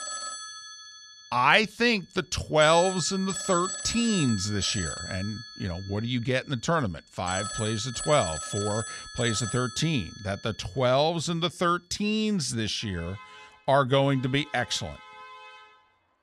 I think the 12s and the 13s this year, and you know what do you get in the tournament? Five plays the 12, four plays the 13. That the 12s and the 13s this year are going to be excellent,